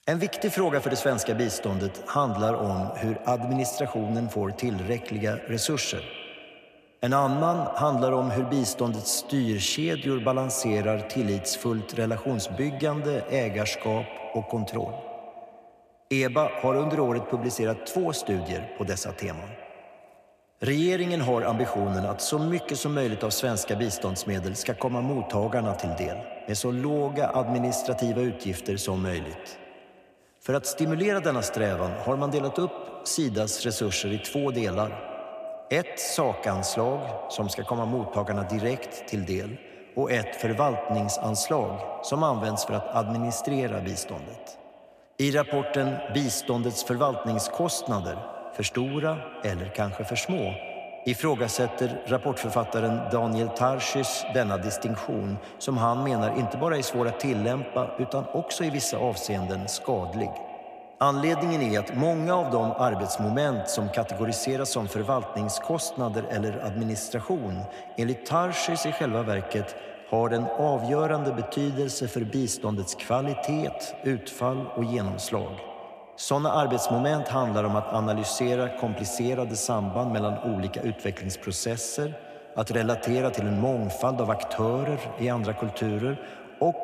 En viktig fråga för det svenska biståndet handlar om hur administrationen får tillräckliga resurser. En annan handlar om hur biståndets styrkedjor balanserar tillitsfullt relationsbyggande, ägarskap och kontroll. EBA har under året publicerat två studier på dessa teman. Regeringen har ambitionen att så mycket som möjligt av svenska biståndsmedel ska komma mottagarna till del med så låga administrativa utgifter som möjligt. För att stimulera denna strävan har man delat upp Sidas resurser i två delar. Ett sakanslag som ska komma mottagarna direkt till del och ett förvaltningsanslag som används för att administrera biståndet. I rapporten Biståndets förvaltningskostnader för stora eller kanske för små ifrågasätter rapportförfattaren Daniel Tarsius denna distinktion som han menar inte bara är svår att tillämpa utan också i vissa avseenden skadlig. Anledningen är att många av de arbetsmoment som kategoriseras som förvaltningskostnader eller administration enligt Tarschys i själva verket har en avgörande betydelse för biståndets kvalitet, utfall och genomslag. Sådana arbetsmoment handlar om att analysera komplicerade samband mellan olika utvecklingsprocesser, att relatera till en mångfald av aktörer i andra kulturer